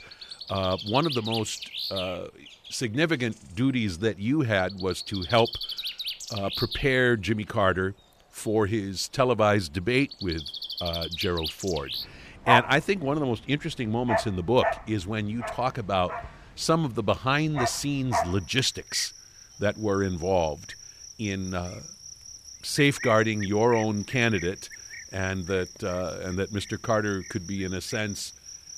uh, one of the most uh, significant duties that you had was to help uh, prepare Jimmy Carter for his televised debate with uh, Gerald Ford. And I think one of the most interesting moments in the book is when you talk about some of the behind the scenes logistics that were involved. In uh, safeguarding your own candidate, and that, uh, and that Mr. Carter could be, in a sense,